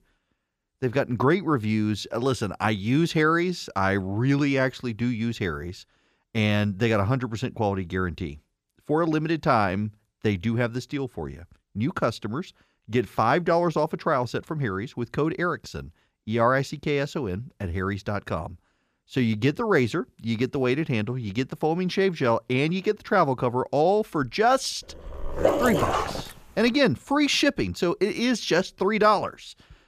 They've gotten great reviews. Listen, I use Harry's. I really, actually, do use Harry's, and they got a hundred percent quality guarantee for a limited time. They do have this deal for you. New customers get five dollars off a trial set from Harry's with code Ericson, E R I C K S O N at Harrys.com. So you get the razor, you get the weighted handle, you get the foaming shave gel, and you get the travel cover, all for just three bucks. And again, free shipping. So it is just three dollars.